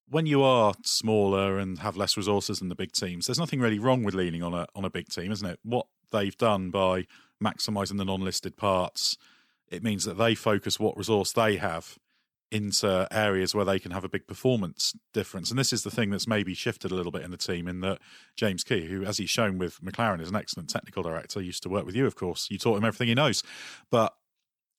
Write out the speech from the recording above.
when you are smaller and have less resources than the big teams, there's nothing really wrong with leaning on a on a big team, isn't it? What they've done by maximising the non-listed parts, it means that they focus what resource they have. Into areas where they can have a big performance difference. And this is the thing that's maybe shifted a little bit in the team in that James Key, who, as he's shown with McLaren, is an excellent technical director, used to work with you, of course. You taught him everything he knows. But